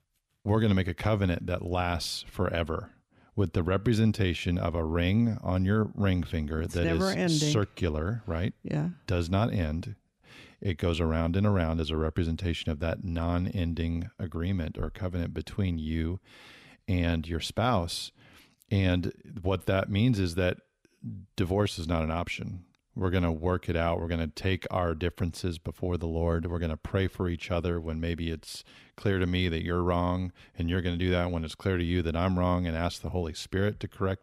We're going to make a covenant that lasts forever. With the representation of a ring on your ring finger it's that is ending. circular, right? Yeah. Does not end. It goes around and around as a representation of that non ending agreement or covenant between you and your spouse. And what that means is that divorce is not an option. We're going to work it out. We're going to take our differences before the Lord. We're going to pray for each other when maybe it's clear to me that you're wrong. And you're going to do that and when it's clear to you that I'm wrong and ask the Holy Spirit to